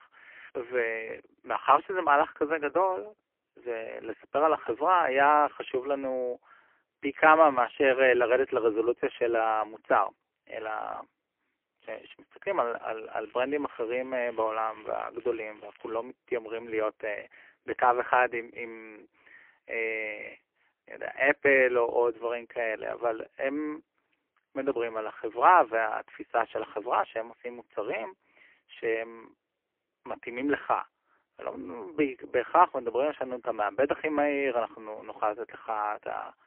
ומאחר שזה מהלך כזה גדול, זה לספר על החברה היה חשוב לנו פי כמה מאשר לרדת לרזולוציה של המוצר. אלא כשמסתכלים על, על, על ברנדים אחרים בעולם והגדולים, ואנחנו לא מתיימרים להיות אה, בקו אחד עם, עם אה, אני יודע, אפל או עוד דברים כאלה, אבל הם מדברים על החברה והתפיסה של החברה שהם עושים מוצרים שהם מתאימים לך. בהכרח מדברים, יש לנו את המעבד הכי מהיר, אנחנו נוכל לתת לך את